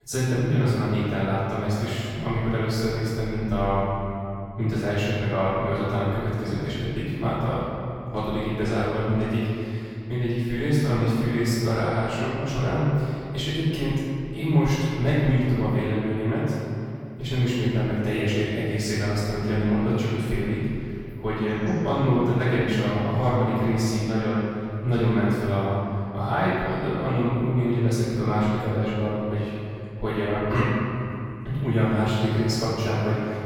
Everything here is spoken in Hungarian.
szerintem ugyanazon a héten láttam ezt is, amikor először néztem, mint a mint az elsőt, meg, a, meg az utána következőt, és eddig. Már a hatodikig bezárólag mindegyik, mindegyik fűrészt, a nagy fűrész darálásom során, és egyébként én most megújítom a véleményemet, és nem ismétlem meg teljes egészében azt, amit Jani mondott, csak úgy félig, hogy annó, tehát nekem is a, a, harmadik részig nagyon, nagyon ment föl a, a, hype, annó mi ugye beszéltük a második adásban, hogy, hogy a, Ugye a második rész kapcsán, hogy